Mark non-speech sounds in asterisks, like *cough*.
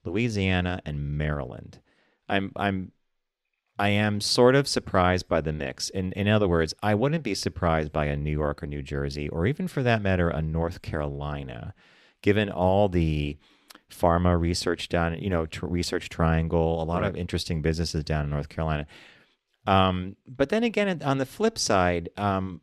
Louisiana and Maryland, I'm I'm I am sort of surprised by the mix. In in other words, I wouldn't be surprised by a New York or New Jersey, or even for that matter, a North Carolina, given all the pharma research down, you know, t- Research Triangle, a lot right. of interesting businesses down in North Carolina. Um, but then again, on the flip side. Um, *sighs*